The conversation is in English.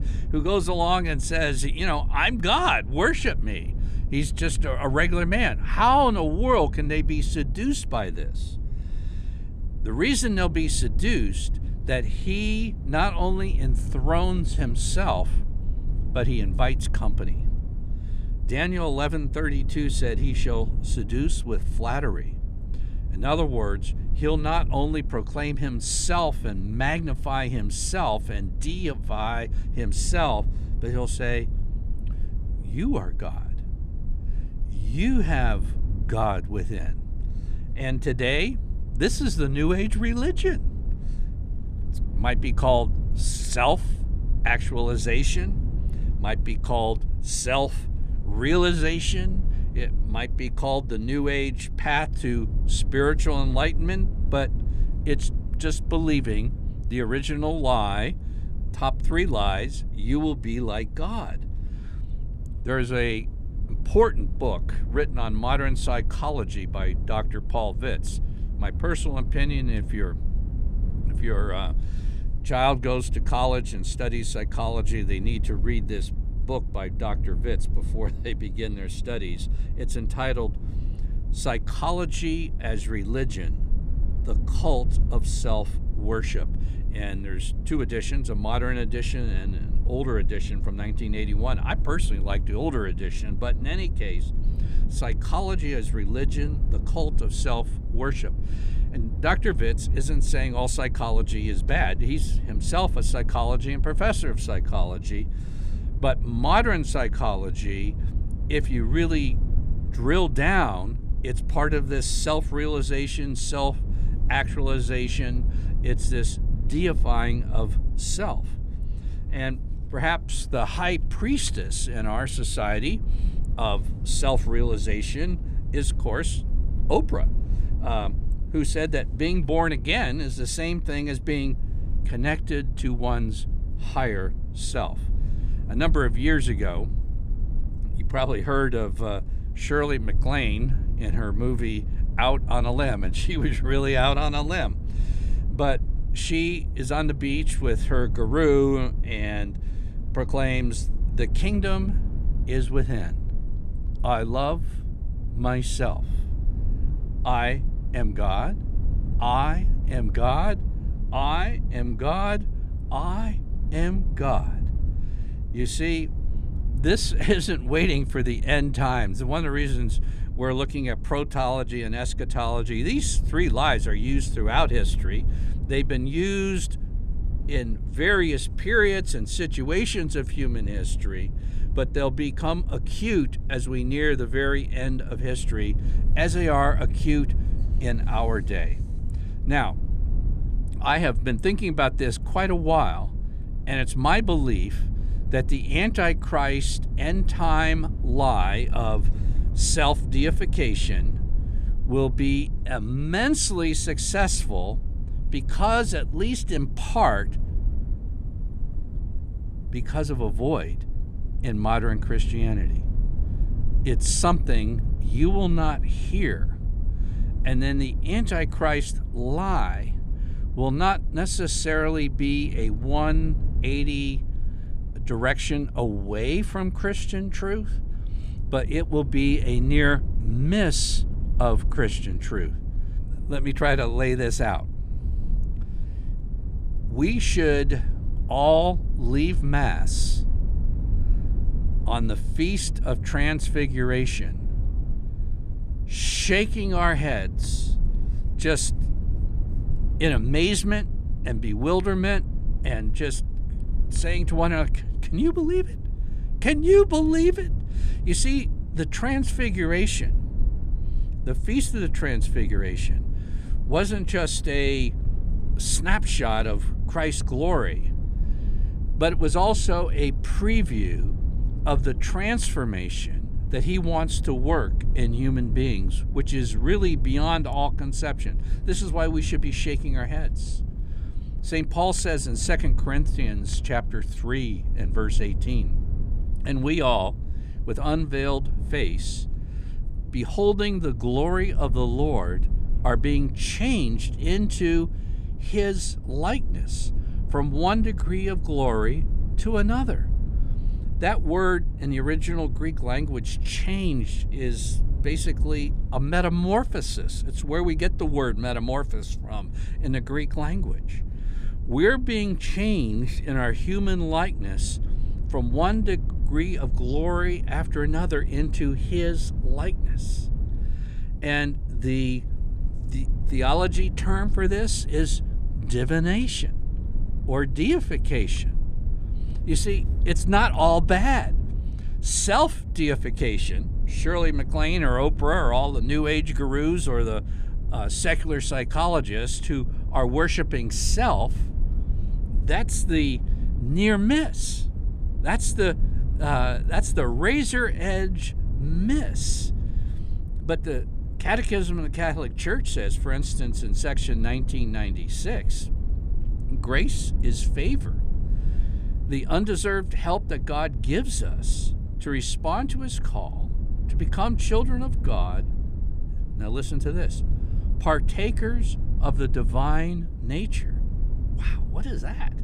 who goes along and says you know i'm god worship me he's just a, a regular man how in the world can they be seduced by this. the reason they'll be seduced that he not only enthrones himself but he invites company daniel 11 thirty two said he shall seduce with flattery. In other words, he'll not only proclaim himself and magnify himself and deify himself, but he'll say you are God. You have God within. And today, this is the new age religion. It might be called self-actualization, it might be called self realization it might be called the new age path to spiritual enlightenment but it's just believing the original lie top three lies you will be like god there's a important book written on modern psychology by dr paul witz my personal opinion if your if your child goes to college and studies psychology they need to read this book book by dr vitz before they begin their studies it's entitled psychology as religion the cult of self-worship and there's two editions a modern edition and an older edition from 1981 i personally like the older edition but in any case psychology as religion the cult of self-worship and dr vitz isn't saying all psychology is bad he's himself a psychology and professor of psychology but modern psychology, if you really drill down, it's part of this self realization, self actualization. It's this deifying of self. And perhaps the high priestess in our society of self realization is, of course, Oprah, um, who said that being born again is the same thing as being connected to one's higher self. A number of years ago, you probably heard of uh, Shirley MacLaine in her movie Out on a Limb, and she was really out on a limb. But she is on the beach with her guru and proclaims, The kingdom is within. I love myself. I am God. I am God. I am God. I am God. I am God. You see, this isn't waiting for the end times. One of the reasons we're looking at protology and eschatology, these three lies are used throughout history. They've been used in various periods and situations of human history, but they'll become acute as we near the very end of history, as they are acute in our day. Now, I have been thinking about this quite a while, and it's my belief. That the Antichrist end time lie of self deification will be immensely successful because, at least in part, because of a void in modern Christianity. It's something you will not hear. And then the Antichrist lie will not necessarily be a 180. Direction away from Christian truth, but it will be a near miss of Christian truth. Let me try to lay this out. We should all leave Mass on the Feast of Transfiguration, shaking our heads, just in amazement and bewilderment, and just saying to one another, can you believe it? Can you believe it? You see, the Transfiguration, the Feast of the Transfiguration, wasn't just a snapshot of Christ's glory, but it was also a preview of the transformation that he wants to work in human beings, which is really beyond all conception. This is why we should be shaking our heads. Saint Paul says in 2 Corinthians chapter 3 and verse 18 and we all with unveiled face beholding the glory of the Lord are being changed into his likeness from one degree of glory to another that word in the original Greek language "changed," is basically a metamorphosis it's where we get the word metamorphosis from in the Greek language we're being changed in our human likeness from one degree of glory after another into his likeness. And the, the theology term for this is divination or deification. You see, it's not all bad. Self deification, Shirley MacLaine or Oprah or all the New Age gurus or the uh, secular psychologists who are worshiping self. That's the near miss. That's the, uh, that's the razor edge miss. But the Catechism of the Catholic Church says, for instance, in section 1996 grace is favor, the undeserved help that God gives us to respond to his call to become children of God. Now, listen to this partakers of the divine nature. Wow, what is that?